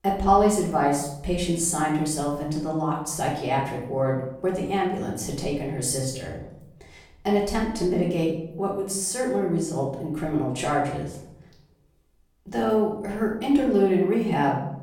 At Polly's advice, Patience signed herself into the locked psychiatric ward where the ambulance had taken her sister, an attempt to mitigate what would certainly result in criminal charges. Though her interlude in rehab